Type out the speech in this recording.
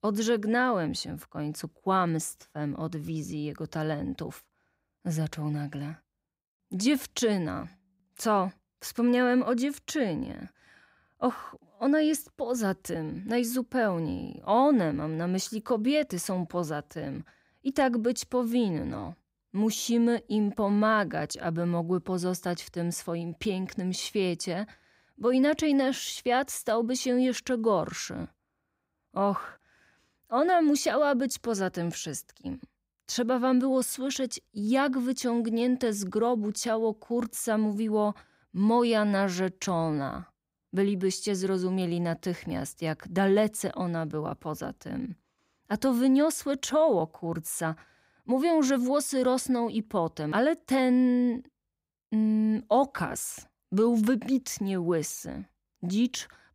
Odżegnałem się w końcu kłamstwem od wizji jego talentów. Zaczął nagle. Dziewczyna. Co, wspomniałem o dziewczynie. Och, ona jest poza tym. Najzupełniej. One, mam na myśli kobiety, są poza tym. I tak być powinno. Musimy im pomagać, aby mogły pozostać w tym swoim pięknym świecie, bo inaczej nasz świat stałby się jeszcze gorszy. Och, ona musiała być poza tym wszystkim. Trzeba wam było słyszeć, jak wyciągnięte z grobu ciało Kurca mówiło: Moja narzeczona. Bylibyście zrozumieli natychmiast, jak dalece ona była poza tym. A to wyniosłe czoło Kurca. Mówią, że włosy rosną i potem, ale ten mm, okaz był wybitnie łysy. Dzicz